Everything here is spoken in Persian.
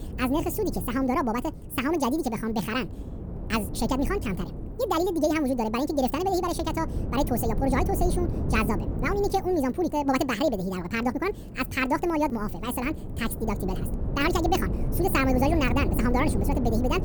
از نرخ سودی که سهامدارا بابت سهام جدیدی که بخوان بخرن از شرکت میخوان کمتره یه دلیل دیگه ای هم وجود داره برای اینکه گرفتن بدهی برای شرکت ها برای توسعه یا پروژه های توسعه جذابه و اون اینه که اون میزان پولی که بابت بهره بدهی در واقع پرداخت میکنن از پرداخت مالیات معاف و اصطلاحا تکس دیداکتیبل هست در حالی که اگه بخوان سود سرمایه گذاری رو نقدن به سهامدارانشون به صورت بدهی بدن